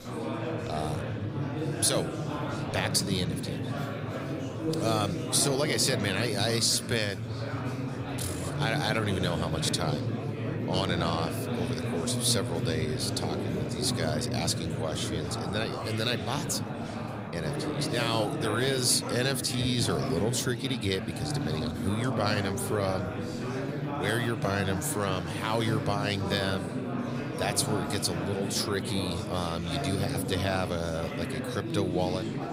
um so back to the nfts um so like i said man i i spent I, I don't even know how much time on and off over the course of several days talking with these guys asking questions and then i and then i bought some nfts now there is nfts are a little tricky to get because depending on who you're buying them from where you're buying them from how you're buying them that's where it gets a little tricky. Um, you do have to have a like a crypto wallet,